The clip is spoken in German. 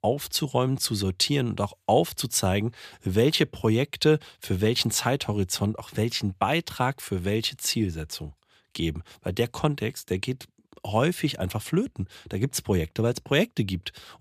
aufzuräumen, zu sortieren und auch aufzuzeigen, welche Projekte für welchen Zeithorizont auch welchen Beitrag für welche Zielsetzung geben. Weil der Kontext, der geht. Häufig einfach flöten. Da gibt es Projekte, weil es Projekte gibt.